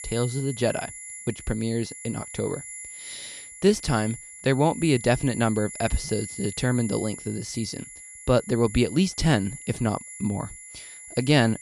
Tales of the Jedi, which premieres in October. This time, there won't be a definite number of episodes to determine the length of the season, but there will be at least ten, if not more again